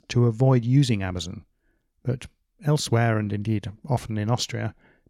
to avoid using Amazon. But elsewhere, and indeed often in Austria,